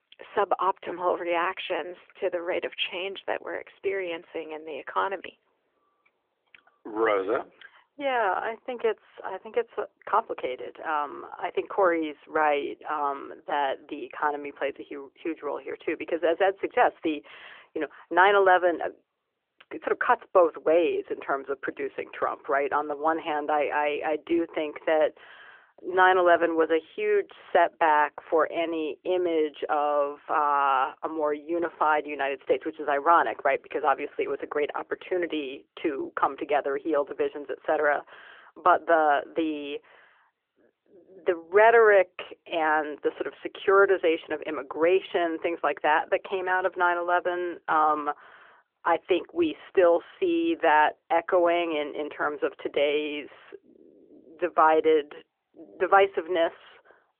suboptimal reactions to the rate of change that we're experiencing in the economy. rosa. yeah, i think it's I think it's complicated. Um, i think corey's right um, that the economy plays a hu- huge role here too, because as ed suggests, the you know, 9-11, it sort of cuts both ways in terms of producing Trump, right? On the one hand, I I, I do think that 9 11 was a huge setback for any image of uh, a more unified United States, which is ironic, right? Because obviously it was a great opportunity to come together, heal divisions, et cetera. But the the, the rhetoric and the sort of securitization of immigration, things like that that came out of 9 11, um, I think we still see that echoing in in terms of today's divided divisiveness